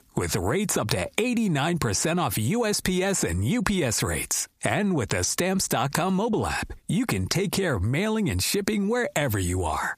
With rates up to 89% off USPS and UPS rates. And with the Stamps.com mobile app, you can take care of mailing and shipping wherever you are.